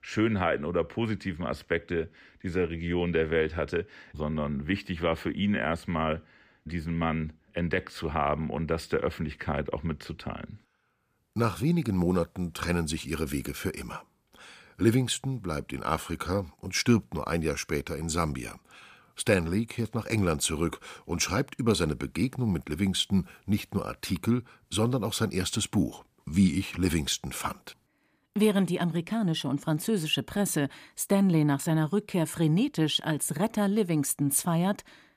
Schönheiten oder positiven Aspekte dieser Region der Welt hatte, sondern wichtig war für ihn erstmal, diesen Mann entdeckt zu haben und das der Öffentlichkeit auch mitzuteilen. Nach wenigen Monaten trennen sich ihre Wege für immer. Livingston bleibt in Afrika und stirbt nur ein Jahr später in Sambia. Stanley kehrt nach England zurück und schreibt über seine Begegnung mit Livingston nicht nur Artikel, sondern auch sein erstes Buch, Wie ich Livingston fand. Während die amerikanische und französische Presse Stanley nach seiner Rückkehr frenetisch als Retter Livingstons feiert,